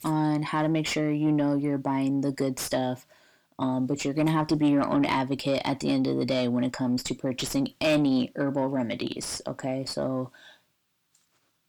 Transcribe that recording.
on how to make sure you know you're buying the good stuff, um, but you're gonna to have to be your own advocate at the end of the day when it comes to purchasing any herbal remedies. Okay, so